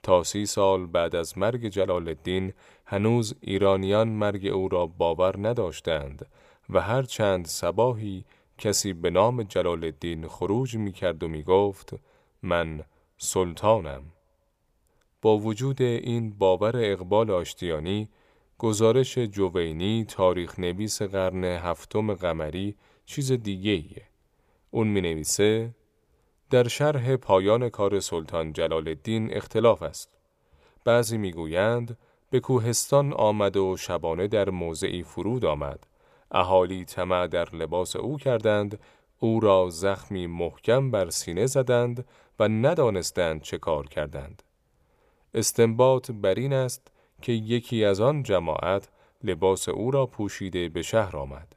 تا سی سال بعد از مرگ جلال الدین هنوز ایرانیان مرگ او را باور نداشتند و هر چند سباهی کسی به نام جلال الدین خروج می کرد و می گفت من سلطانم. با وجود این باور اقبال آشتیانی، گزارش جوینی تاریخ نویس قرن هفتم قمری چیز دیگه ایه. اون می نویسه در شرح پایان کار سلطان جلال الدین اختلاف است. بعضی می گویند به کوهستان آمد و شبانه در موضعی فرود آمد. اهالی تمع در لباس او کردند، او را زخمی محکم بر سینه زدند و ندانستند چه کار کردند. استنباط بر این است که یکی از آن جماعت لباس او را پوشیده به شهر آمد.